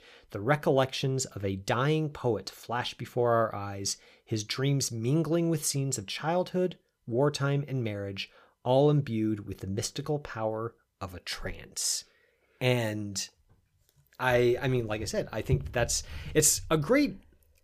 the recollections of a dying poet flash before our eyes, his dreams mingling with scenes of childhood, wartime, and marriage, all imbued with the mystical power of a trance. And i I mean like i said i think that's it's a great